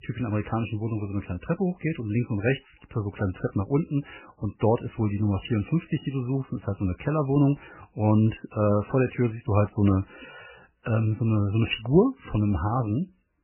typischen amerikanischen Wohnungen, wo so eine kleine Treppe hochgeht und links und rechts gibt es da so kleine Treppen nach unten und dort ist wohl die Nummer 54, die du suchst und es ist halt so eine Kellerwohnung und äh, vor der Tür siehst du halt so eine, ähm, so eine so eine Figur von einem Hasen,